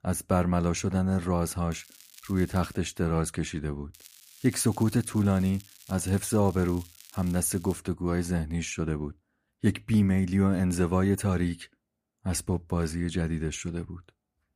از برملا شدن رازهاش روی تختش دراز کشیده بود. یک سکوت طولانی از حفظ آبرو هم گفتگوهای ذهنیش شده بود. یک بیمیلی و انزوای تاریک از بازی جدیدش شده بود.